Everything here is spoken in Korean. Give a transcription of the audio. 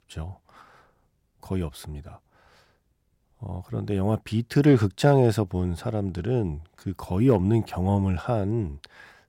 거의 없습니다. 어~ 그런데 영화 비트를 극장에서 본 사람들은 그~ 거의 없는 경험을 한